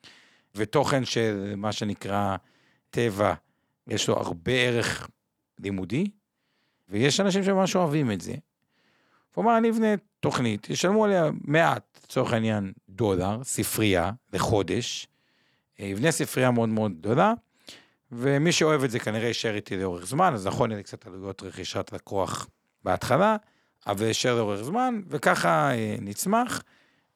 ותוכן של מה שנקרא טבע, יש לו הרבה ערך לימודי, ויש אנשים שממש אוהבים את זה. כלומר, אני אבנה תוכנית, ישלמו עליה מעט, לצורך העניין, דולר, ספרייה, לחודש. יבנה ספרייה מאוד מאוד גדולה, ומי שאוהב את זה כנראה יישאר איתי לאורך זמן, אז נכון, אני קצת עלויות רכישת לקוח בהתחלה, אבל יישאר לאורך זמן, וככה נצמח,